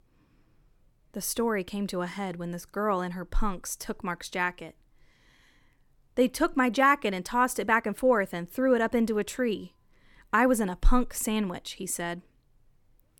The story came to a head when this girl and her punks took Mark's jacket. They took my jacket and tossed it back and forth and threw it up into a tree. I was in a punk sandwich, he said.